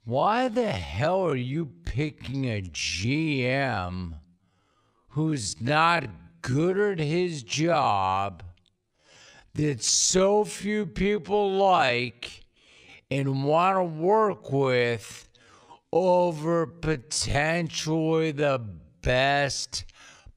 Why the hell are you picking a GM who's not good at his job that so few people like? And want to work with over potentially the best